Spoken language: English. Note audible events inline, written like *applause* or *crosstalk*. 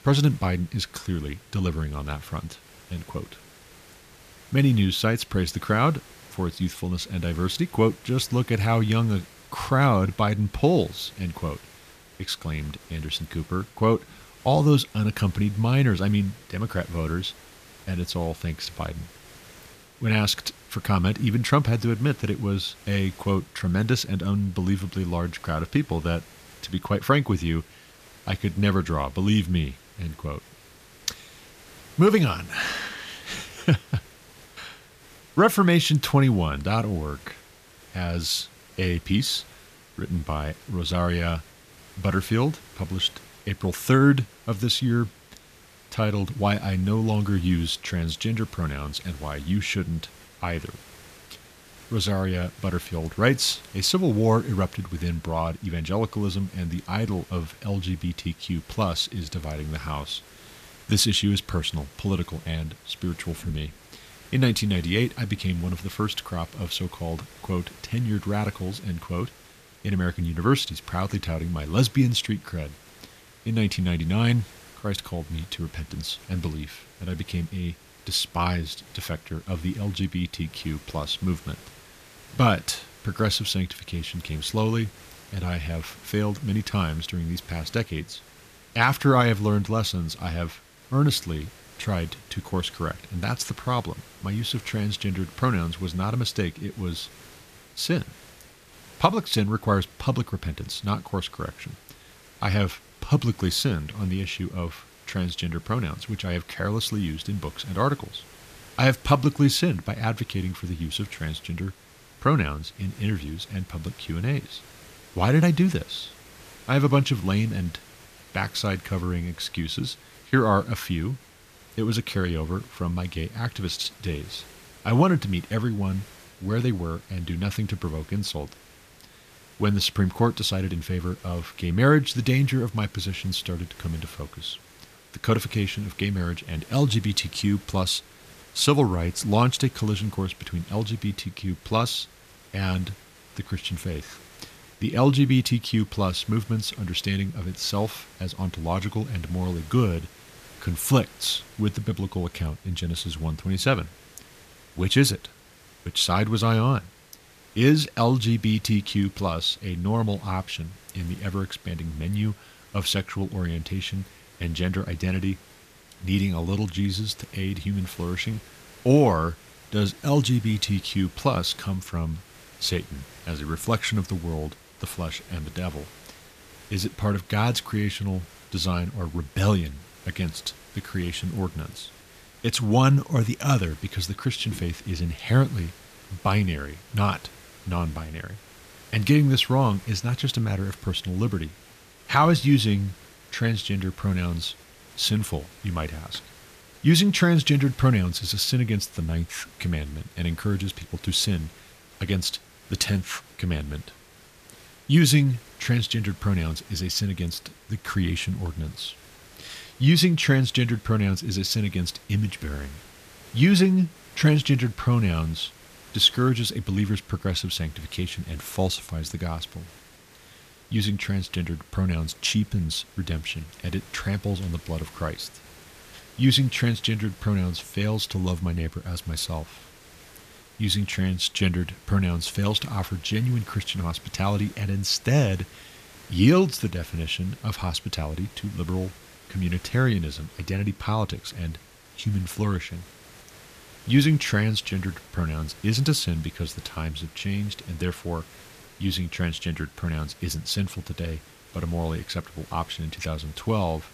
President Biden is clearly delivering on that front, end quote. Many news sites praised the crowd for its youthfulness and diversity. Quote, just look at how young a crowd Biden pulls, end quote, exclaimed Anderson Cooper. Quote, all those unaccompanied minors, I mean Democrat voters, and it's all thanks to Biden. When asked for comment, even Trump had to admit that it was a, quote, tremendous and unbelievably large crowd of people that, to be quite frank with you, I could never draw, believe me, end quote. Moving on. *laughs* Reformation21.org has a piece written by Rosaria Butterfield, published April 3rd of this year titled why i no longer use transgender pronouns and why you shouldn't either rosaria butterfield writes a civil war erupted within broad evangelicalism and the idol of lgbtq plus is dividing the house this issue is personal political and spiritual for me. in nineteen ninety eight i became one of the first crop of so-called quote tenured radicals end quote in american universities proudly touting my lesbian street cred in nineteen ninety nine. Christ called me to repentance and belief, and I became a despised defector of the LGBTQ plus movement. But progressive sanctification came slowly, and I have failed many times during these past decades. After I have learned lessons, I have earnestly tried to course correct. And that's the problem. My use of transgendered pronouns was not a mistake, it was sin. Public sin requires public repentance, not course correction. I have publicly sinned on the issue of transgender pronouns which i have carelessly used in books and articles i have publicly sinned by advocating for the use of transgender pronouns in interviews and public q and as why did i do this i have a bunch of lame and backside covering excuses here are a few it was a carryover from my gay activist days i wanted to meet everyone where they were and do nothing to provoke insult when the Supreme Court decided in favor of gay marriage, the danger of my position started to come into focus. The codification of gay marriage and LGBTQ plus civil rights launched a collision course between LGBTQ plus and the Christian faith. The LGBTQ plus movement's understanding of itself as ontological and morally good conflicts with the biblical account in Genesis 127. Which is it? Which side was I on? Is LGBTQ+ plus a normal option in the ever expanding menu of sexual orientation and gender identity needing a little Jesus to aid human flourishing or does LGBTQ+ plus come from Satan as a reflection of the world the flesh and the devil is it part of God's creational design or rebellion against the creation ordinance it's one or the other because the Christian faith is inherently binary not non-binary and getting this wrong is not just a matter of personal liberty. how is using transgender pronouns sinful you might ask using transgendered pronouns is a sin against the ninth commandment and encourages people to sin against the tenth commandment using transgendered pronouns is a sin against the creation ordinance using transgendered pronouns is a sin against image bearing using transgendered pronouns. Discourages a believer's progressive sanctification and falsifies the gospel. Using transgendered pronouns cheapens redemption and it tramples on the blood of Christ. Using transgendered pronouns fails to love my neighbor as myself. Using transgendered pronouns fails to offer genuine Christian hospitality and instead yields the definition of hospitality to liberal communitarianism, identity politics, and human flourishing. Using transgendered pronouns isn't a sin because the times have changed, and therefore, using transgendered pronouns isn't sinful today, but a morally acceptable option in 2012.